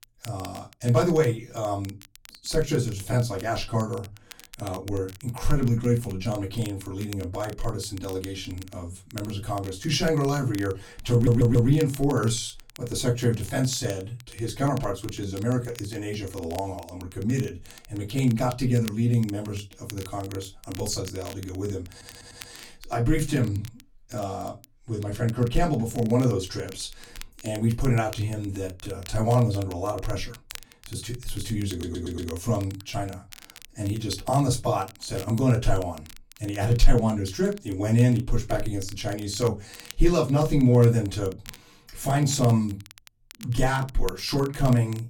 and by the way, um, secretaries of defense like Ash Carter. Uh, we're incredibly grateful to John McCain for leading a bipartisan delegation of members of Congress to Shangri-La every year to reinforce what the Secretary of Defense said to his counterparts, which is America is in Asia for the long haul and we're committed. And McCain got together leading members of the Congress on both sides of the aisle to go with him. So I briefed him uh, with my friend Kurt Campbell before one of those trips, and we pointed out to him that uh, Taiwan was under a lot of pressure. This was two, this was two years ago from China. And he just on the spot said, I'm going to Taiwan. And he added Taiwan to his trip. He went in, he pushed back against the Chinese. So he loved nothing more than to find some gap or shortcoming